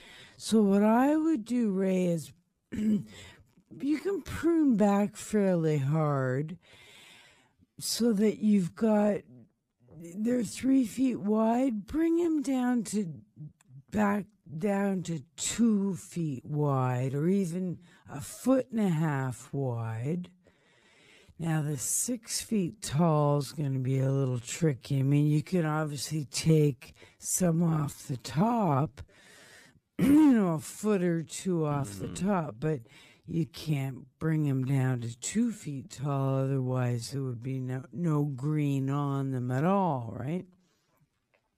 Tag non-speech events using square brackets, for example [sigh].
so what I would do, Ray, is [clears throat] you can prune back fairly hard so that you 've got they're three feet wide, bring them down to back down to two feet wide or even a foot and a half wide. Now, the six feet tall is going to be a little tricky. I mean, you can obviously take some off the top, you [clears throat] know a foot or two off mm-hmm. the top, but you can 't bring them down to two feet tall, otherwise there would be no, no green on them at all, right